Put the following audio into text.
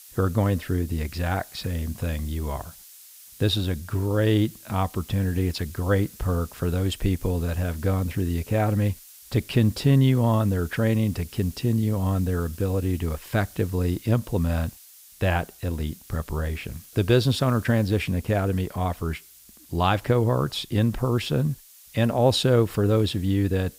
who are going through the exact same thing you are. This is a great opportunity. It's a great perk for those people that have gone through the Academy to continue on their training, to continue on their ability to effectively implement that elite preparation. The Business Owner Transition Academy offers live cohorts in person and also for those of you that